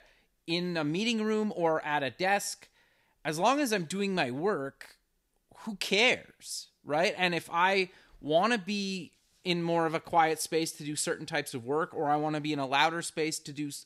in a meeting room or at a desk as long as i'm doing my work who cares, right? And if I want to be in more of a quiet space to do certain types of work, or I want to be in a louder space to do